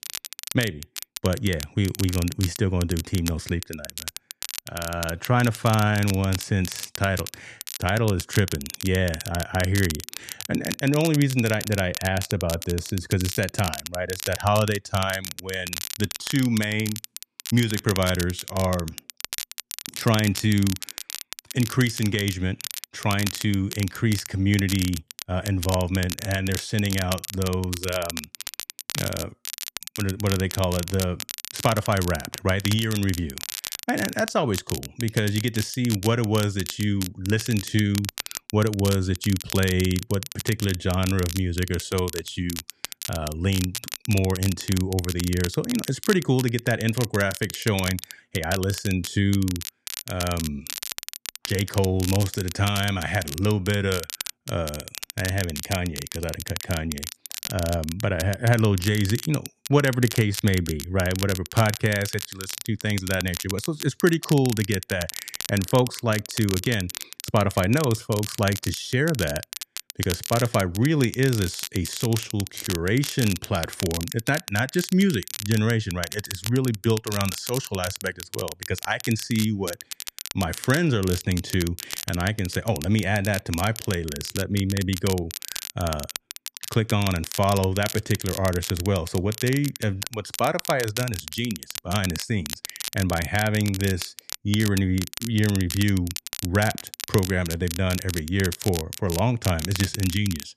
Maybe. But yeah, we we gonna we still gonna do team no sleep tonight, man. Uh, trying to find one since title title is tripping yeah i, I hear you and, and, and the only reason that i that i asked about this is because it's that time right it's that holiday time when the two main music providers are trying to increase engagement trying to increase community uh, involvement and they're sending out those um uh what do, what do they call it the spotify wrapped right the year in review and that's always cool because you get to see what it was that you listened to, what it was that you played, what particular genre of music or so that you uh, leaned more into over the years. So, you know, it's pretty cool to get that infographic showing hey, I listened to um, J. Cole most of the time. I had a little bit of, uh, I didn't have any Kanye because I didn't cut Kanye. Um, but I, ha- I had a little Jay-Z, you know, whatever the case may be, right? Whatever podcast that you listen to things of that nature. So it's, it's pretty cool to get that. And folks like to, again, Spotify knows, folks like to share that because Spotify really is a, a social curation platform. It's not, not just music generation, right? It's really built around the social aspect as well, because I can see what my friends are listening to and I can say, Oh, let me add that to my playlist. Let me maybe go, uh, Click on and follow that particular artist as well. So what they have, what Spotify has done is genius behind the scenes, and by having this year in re, year in review wrapped program that they've done every year for for a long time it's just ingenious.